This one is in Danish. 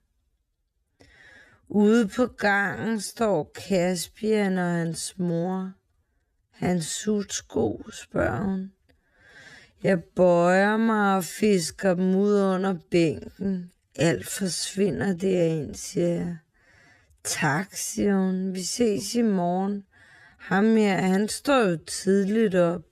Ude på gangen står Caspian og hans mor. Han suts sko, spørger hun. Jeg bøjer mig og fisker dem ud under bænken. Alt forsvinder derind, siger jeg. Tak, siger hun. Vi ses i morgen. Ham her, han står jo tidligt op.